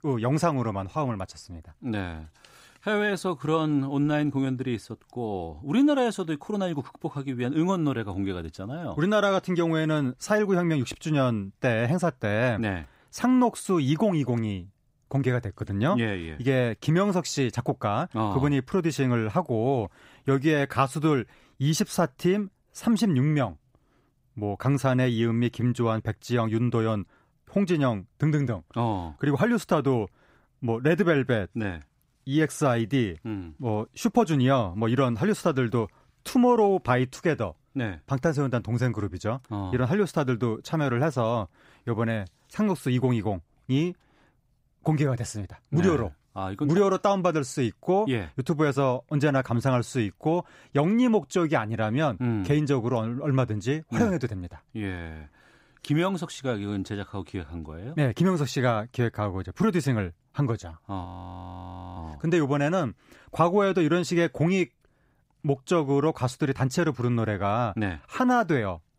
영상으로만 화음을 마쳤습니다. 해외에서 그런 온라인 공연들이 있었고 우리나라에서도 코로나19 극복하기 위한 응원 노래가 공개가 됐잖아요. 우리나라 같은 경우에는 4.19 혁명 60주년 때 행사 때 상록수 2020이 공개가 됐거든요. 예, 예. 이게 김영석 씨 작곡가 어. 그분이 프로듀싱을 하고 여기에 가수들 24팀 36명, 뭐 강산의 이은미, 김조환, 백지영, 윤도현 홍진영 등등 등. 어. 그리고 한류 스타도 뭐 레드벨벳, 네. EXID, 음. 뭐 슈퍼주니어, 뭐 이런 한류 스타들도 투모로우바이투게더 네. 방탄소년단 동생 그룹이죠. 어. 이런 한류 스타들도 참여를 해서 이번에 삼국수 2020이 공개가 됐습니다. 무료로 네. 아, 이건 무료로 참... 다운받을 수 있고 예. 유튜브에서 언제나 감상할 수 있고 영리 목적이 아니라면 음. 개인적으로 얼마든지 활용해도 네. 됩니다. 예. 김영석 씨가 이건 제작하고 기획한 거예요? 네, 김영석 씨가 기획하고 이제 프로듀싱을 한 거죠. 어. 근데 이번에는 과거에도 이런 식의 공익 목적으로 가수들이 단체로 부른 노래가 네. 하나 돼요.